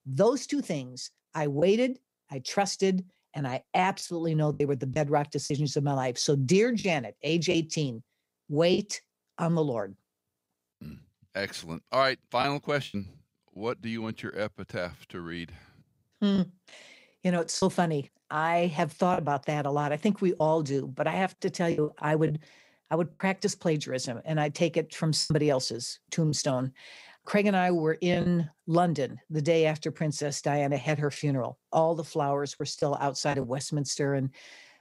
Those two things i waited i trusted and i absolutely know they were the bedrock decisions of my life so dear janet age 18 wait on the lord excellent all right final question what do you want your epitaph to read hmm. you know it's so funny i have thought about that a lot i think we all do but i have to tell you i would i would practice plagiarism and i take it from somebody else's tombstone Craig and I were in London the day after Princess Diana had her funeral. All the flowers were still outside of Westminster, and